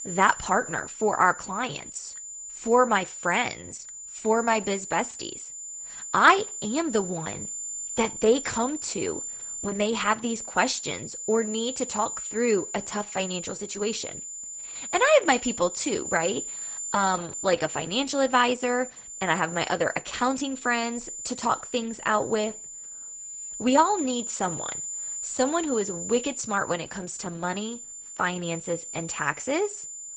that partner for our clients, for my friends, for my biz besties. I am the one that they come to when they have these questions or need to talk through a tough financial situation. And I have my people too, right? Um, like a financial advisor, and I have my other accounting friends to talk things out with. We all need someone, someone who is wicked smart when it comes to money, finances, and taxes,